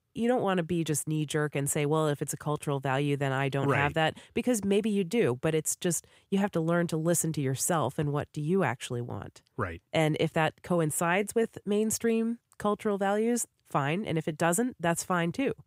you don't want to be just knee jerk and say, well, if it's a cultural value, then I don't right. have that. Because maybe you do, but it's just you have to learn to listen to yourself and what do you actually want. Right. And if that coincides with mainstream cultural values, fine. And if it doesn't, that's fine too.